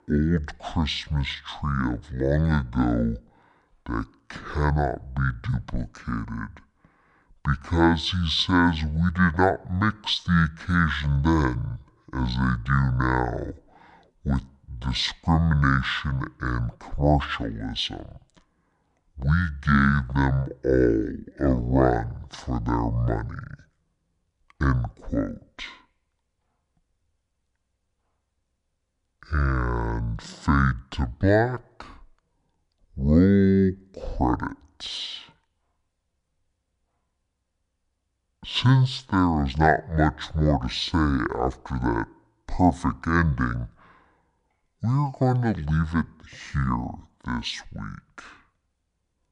old Christmas tree of long ago that cannot be duplicated. Because he says we did not mix the occasion then, as they do now, with discrimination and commercialism. We gave them all a run for their money. End quote. And fade to black, roll credits. Since there is not much more to say after that perfect ending, we are going to leave it here this week.